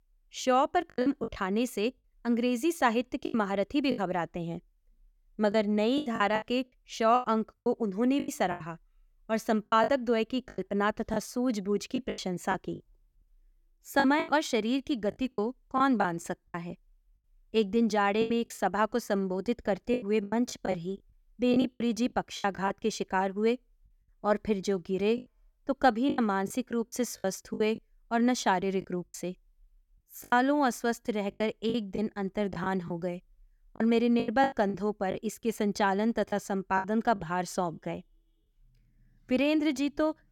शौ पर कलम उठाने से अंग्रेजी साहित्य के महारथी भी घबराते हैं मगर नई धारा के शौ अंक को उन्होंने भी सराहा और संपादक द्वय की कल्पना तथा सूझबूझ की प्रशंसा की समय और शरीर की गति को कौन बांध सकता है एक दिन जाडे में एक सभा को संबोधित करते हुए मंच पर ही बेनीपुरी जी पक्षाघात के शिकार हुए और फिर जो गिरे तो कभी न मानसिक रूप से स्वस्थ हुए और न शारीरिक रूप से सालों अस्वस्थ रहकर एक दिन अंतरधान हो गए और मेरे निर्बल कंधों पर इसके संचालन तथा संपादन का भार सौंप गए वीरेंद्र जी तो